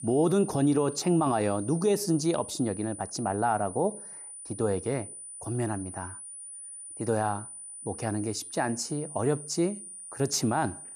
모든 권위로 책망하여 누구의 쓴지 없인 여긴을 받지 말라라고 디도에게 권면합니다. 디도야, 목회하는 뭐게 쉽지 않지? 어렵지? 그렇지만